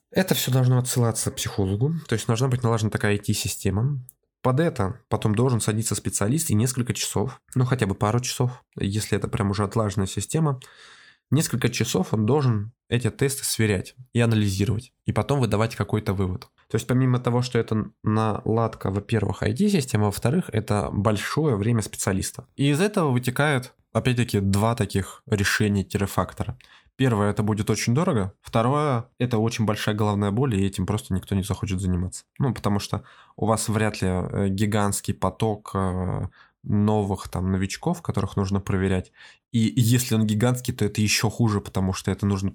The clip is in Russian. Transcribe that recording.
Это все должно отсылаться к психологу. То есть должна быть налажена такая IT-система. Под это потом должен садиться специалист и несколько часов, ну хотя бы пару часов, если это прям уже отлажная система, несколько часов он должен эти тесты сверять и анализировать, и потом выдавать какой-то вывод. То есть помимо того, что это наладка, во-первых, IT-системы, во-вторых, это большое время специалиста. И из этого вытекают, опять-таки, два таких решения-фактора. Первое, это будет очень дорого. Второе, это очень большая головная боль, и этим просто никто не захочет заниматься. Ну, потому что у вас вряд ли гигантский поток новых там новичков, которых нужно проверять. И если он гигантский, то это еще хуже, потому что это нужно